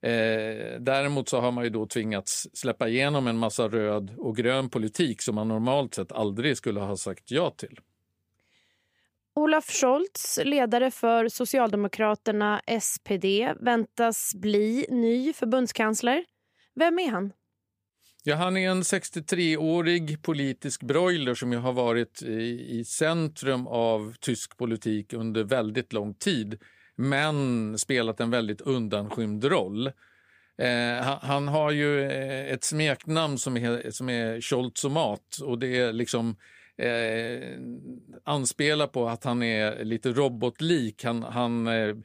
Däremot så har man ju då tvingats släppa igenom en massa röd och grön politik som man normalt sett aldrig skulle ha sagt ja till. Olaf Scholz, ledare för Socialdemokraterna, SPD, väntas bli ny förbundskansler. Vem är han? Ja, han är en 63-årig politisk broiler som har varit i, i centrum av tysk politik under väldigt lång tid men spelat en väldigt undanskymd roll. Eh, han, han har ju ett smeknamn som är, som är cholzomat och det är liksom eh, anspelar på att han är lite robotlik. Han, han